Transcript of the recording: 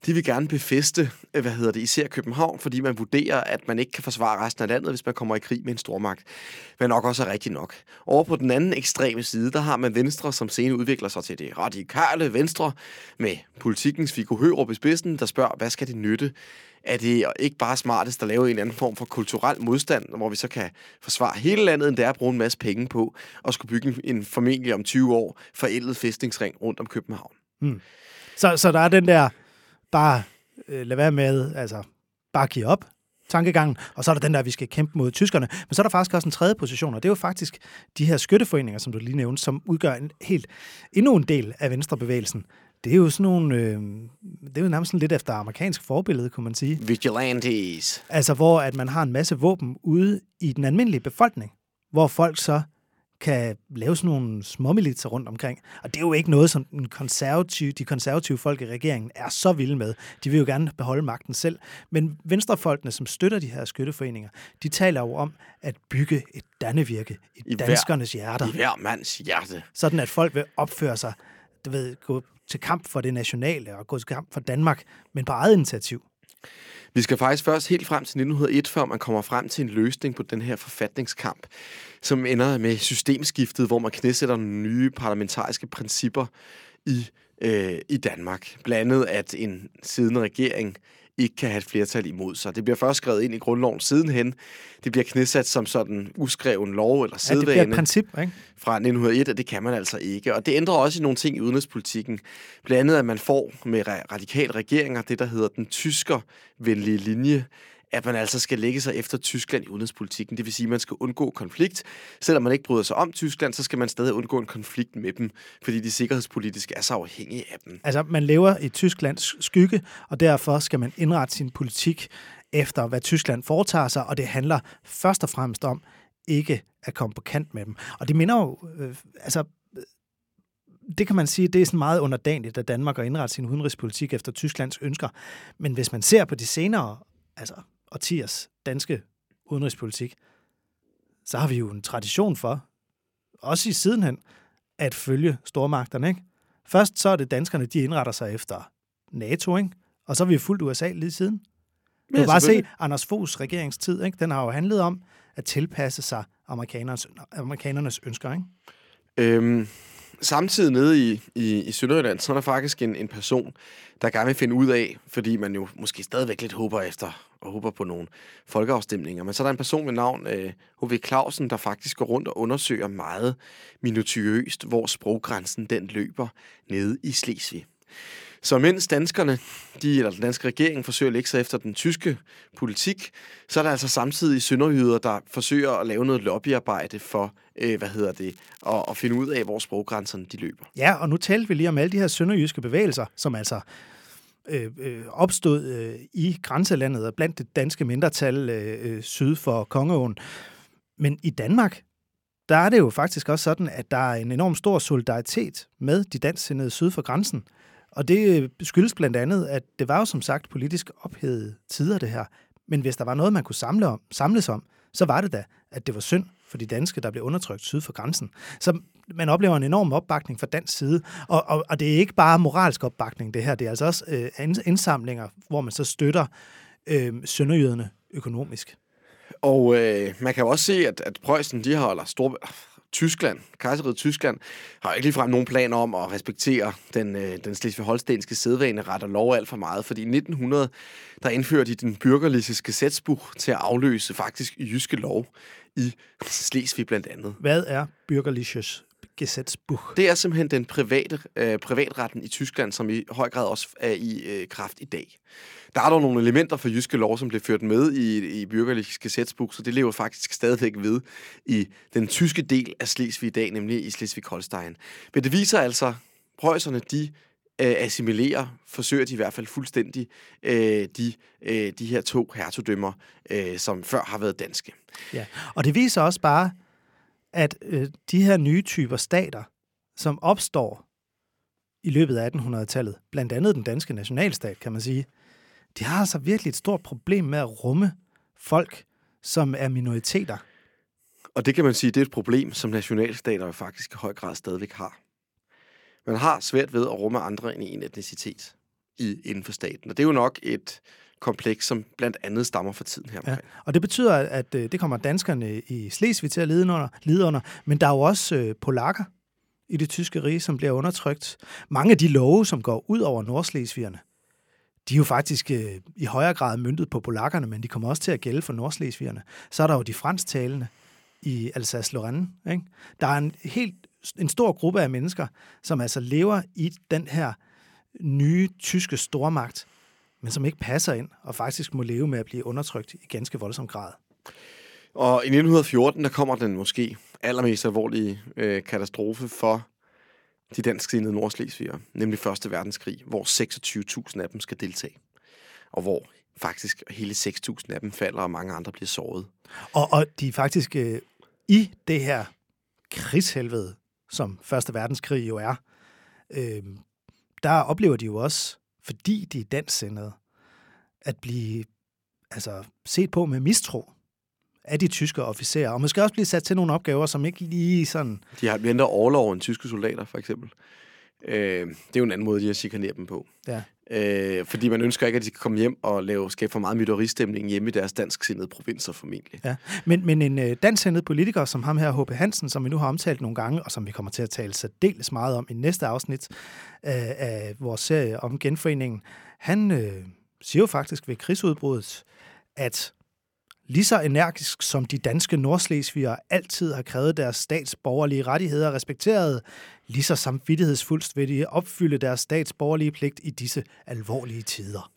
de vil gerne befeste, hvad hedder det især København? Fordi man vurderer, at man ikke kan forsvare resten af landet, hvis man kommer i krig med en stormagt. Hvad nok også er rigtigt nok. Over på den anden ekstreme side, der har man Venstre, som senere udvikler sig til det radikale Venstre, med politikens Fiko Hørup på spidsen, der spørger, hvad skal det nytte? Er det ikke bare smartest at lave en anden form for kulturel modstand, hvor vi så kan forsvare hele landet, end det er at bruge en masse penge på, og skulle bygge en formentlig om 20 år forældet fæstningsring rundt om København. Mm. Så, så der er den der bare øh, lad være med, altså bare give op tankegangen, og så er der den der, at vi skal kæmpe mod tyskerne. Men så er der faktisk også en tredje position, og det er jo faktisk de her skytteforeninger, som du lige nævnte, som udgør en helt endnu en del af venstrebevægelsen. Det er jo sådan nogle, øh, det er jo nærmest sådan lidt efter amerikansk forbillede, kunne man sige. Vigilantes. Altså hvor at man har en masse våben ude i den almindelige befolkning, hvor folk så kan lave sådan nogle småmilitser rundt omkring. Og det er jo ikke noget, som en konservative, de konservative folk i regeringen er så vilde med. De vil jo gerne beholde magten selv. Men venstrefolkene, som støtter de her skytteforeninger, de taler jo om at bygge et dannevirke i danskernes I hver, hjerter. I hver mands hjerte. Sådan at folk vil opføre sig, ved gå til kamp for det nationale, og gå til kamp for Danmark, men på eget initiativ. Vi skal faktisk først helt frem til 1901, før man kommer frem til en løsning på den her forfatningskamp, som ender med systemskiftet, hvor man knæsætter nogle nye parlamentariske principper i, øh, i Danmark, blandet at en siddende regering ikke kan have et flertal imod sig. Det bliver først skrevet ind i grundloven sidenhen. Det bliver knedsat som sådan uskreven lov eller sædvægning. Ja, et princip, ikke? Fra 1901, og det kan man altså ikke. Og det ændrer også i nogle ting i udenrigspolitikken. Blandt andet, at man får med radikale regeringer det, der hedder den tysker-venlige linje at man altså skal lægge sig efter Tyskland i udenrigspolitikken. Det vil sige, at man skal undgå konflikt. Selvom man ikke bryder sig om Tyskland, så skal man stadig undgå en konflikt med dem, fordi de sikkerhedspolitiske er så afhængige af dem. Altså, man lever i Tysklands skygge, og derfor skal man indrette sin politik efter, hvad Tyskland foretager sig, og det handler først og fremmest om ikke at komme på kant med dem. Og det minder jo... Øh, altså, øh, Det kan man sige, at det er sådan meget underdanligt, at Danmark har indrettet sin udenrigspolitik efter Tysklands ønsker. Men hvis man ser på de senere... altså og tiers danske udenrigspolitik, så har vi jo en tradition for, også i sidenhen, at følge stormagterne. Ikke? Først så er det danskerne, de indretter sig efter NATO, ikke? og så er vi jo fuldt USA lige siden. Du kan bare se, Anders Foghs regeringstid, ikke? den har jo handlet om at tilpasse sig amerikanernes, amerikanernes ønsker. Ikke? Øhm. Samtidig nede i, i, i Sønderjylland, så er der faktisk en, en person, der gerne vil finde ud af, fordi man jo måske stadigvæk lidt håber efter og håber på nogle folkeafstemninger, men så er der en person med navn H.V. Clausen, der faktisk går rundt og undersøger meget minutiøst, hvor sproggrænsen den løber nede i Slesvig. Så mens danskerne, de, eller den danske regering, forsøger at lægge sig efter den tyske politik, så er der altså samtidig sønderjyder, der forsøger at lave noget lobbyarbejde for, øh, hvad hedder det, at og, og finde ud af, hvor sproggrænserne de løber. Ja, og nu talte vi lige om alle de her sønderjyske bevægelser, som altså øh, øh, opstod øh, i grænselandet, og blandt det danske mindretal øh, øh, syd for Kongeåen. Men i Danmark, der er det jo faktisk også sådan, at der er en enorm stor solidaritet med de danske syd for grænsen. Og det skyldes blandt andet, at det var jo som sagt politisk ophedet tider, det her. Men hvis der var noget, man kunne samles om, så var det da, at det var synd for de danske, der blev undertrykt syd for grænsen. Så man oplever en enorm opbakning fra dansk side. Og, og, og det er ikke bare moralsk opbakning, det her. Det er altså også øh, indsamlinger, hvor man så støtter øh, sønderjøerne økonomisk. Og øh, man kan jo også se, at, at Preussen holder stor... Tyskland, Tyskland, har ikke ligefrem nogen plan om at respektere den, øh, den slidske ret og lov alt for meget, fordi i 1900, der indførte de den byrgerlisiske sætsbuch til at afløse faktisk jyske lov, i Slesvig blandt andet. Hvad er Bürgerliches Gesetzbuch. Det er simpelthen den private øh, privatretten i Tyskland, som i høj grad også er i øh, kraft i dag. Der er dog nogle elementer fra jyske lov, som blev ført med i, i, i bürgerlige gesætsbuch, så det lever faktisk stadigvæk ved i den tyske del af Slesvig i dag, nemlig i slesvig holstein Men det viser altså, at prøjserne, de øh, assimilerer, forsøger de i hvert fald fuldstændig, øh, de, øh, de her to hertugdømmer, øh, som før har været danske. Ja. Og det viser også bare, at de her nye typer stater som opstår i løbet af 1800-tallet, blandt andet den danske nationalstat kan man sige, de har altså virkelig et stort problem med at rumme folk som er minoriteter. Og det kan man sige, det er et problem som nationalstater faktisk i høj grad stadig har. Man har svært ved at rumme andre end i en etnicitet i inden for staten. Og det er jo nok et kompleks, som blandt andet stammer fra tiden her. Ja, og det betyder, at det kommer danskerne i Slesvig til at lide under, under, men der er jo også øh, polakker i det tyske rige, som bliver undertrykt. Mange af de love, som går ud over Nordslesvigerne, de er jo faktisk øh, i højere grad myndtet på polakkerne, men de kommer også til at gælde for Nordslesvigerne. Så er der jo de fransktalende i Alsace-Lorraine. Ikke? Der er en helt en stor gruppe af mennesker, som altså lever i den her nye tyske stormagt, men som ikke passer ind og faktisk må leve med at blive undertrykt i ganske voldsom grad. Og i 1914, der kommer den måske allermest alvorlige øh, katastrofe for de danske senede nordslæsviger, nemlig Første Verdenskrig, hvor 26.000 af dem skal deltage, og hvor faktisk hele 6.000 af dem falder, og mange andre bliver såret. Og, og de er faktisk øh, i det her krigshelvede, som Første Verdenskrig jo er, øh, der oplever de jo også fordi de er dansksindede, at blive altså, set på med mistro af de tyske officerer, og måske også blive sat til nogle opgaver, som ikke lige sådan... De har over over en tyske soldater, for eksempel det er jo en anden måde, jeg har chikaneret dem på. Ja. Fordi man ønsker ikke, at de kan komme hjem og skabe for meget myt stemning hjemme i deres dansksindede provinser, formentlig. Ja. Men, men en dansksindede politiker, som ham her, H.P. Hansen, som vi nu har omtalt nogle gange, og som vi kommer til at tale særdeles meget om i næste afsnit af vores serie om genforeningen, han siger jo faktisk ved krigsudbruddet, at... Lige energisk som de danske nordslesviger altid har krævet deres statsborgerlige rettigheder respekteret, lige så samvittighedsfuldst vil de opfylde deres statsborgerlige pligt i disse alvorlige tider.